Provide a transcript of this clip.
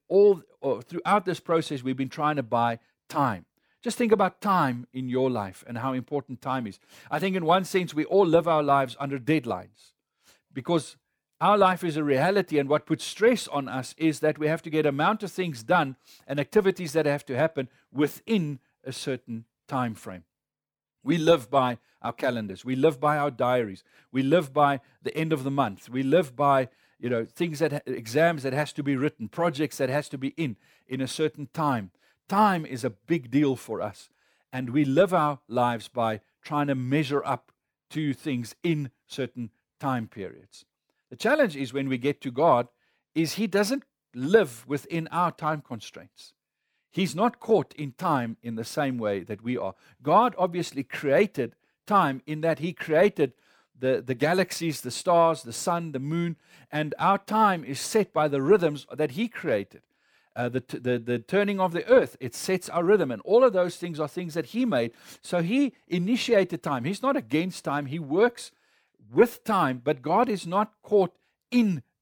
all or throughout this process, we've been trying to buy time. Just think about time in your life and how important time is. I think, in one sense, we all live our lives under deadlines because our life is a reality, and what puts stress on us is that we have to get a amount of things done and activities that have to happen within a certain time frame. We live by our calendars. We live by our diaries. We live by the end of the month. We live by, you know, things that exams that has to be written, projects that has to be in in a certain time. Time is a big deal for us, and we live our lives by trying to measure up to things in certain time periods. The challenge is when we get to God, is He doesn't live within our time constraints he's not caught in time in the same way that we are god obviously created time in that he created the, the galaxies the stars the sun the moon and our time is set by the rhythms that he created uh, the, t- the, the turning of the earth it sets our rhythm and all of those things are things that he made so he initiated time he's not against time he works with time but god is not caught in